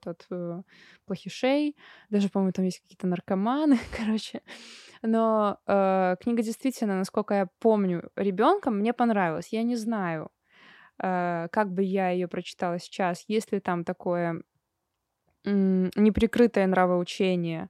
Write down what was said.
от плохишей, даже, по-моему, там есть какие-то наркоманы, короче. Но э, книга действительно, насколько я помню, ребенком мне понравилась. Я не знаю, э, как бы я ее прочитала сейчас, если там такое неприкрытое нравоучение,